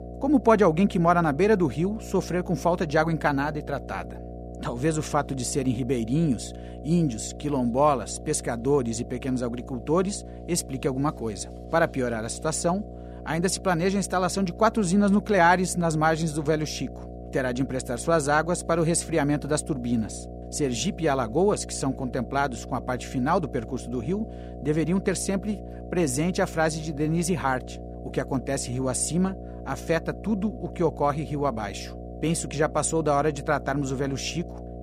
Como pode alguém que mora na beira do rio sofrer com falta de água encanada e tratada? Talvez o fato de serem ribeirinhos, índios, quilombolas, pescadores e pequenos agricultores explique alguma coisa. Para piorar a situação, ainda se planeja a instalação de quatro usinas nucleares nas margens do Velho Chico, que terá de emprestar suas águas para o resfriamento das turbinas. Sergipe e Alagoas, que são contemplados com a parte final do percurso do rio, deveriam ter sempre presente a frase de Denise Hart: o que acontece rio acima afeta tudo o que ocorre rio abaixo. Penso que já passou da hora de tratarmos o velho Chico,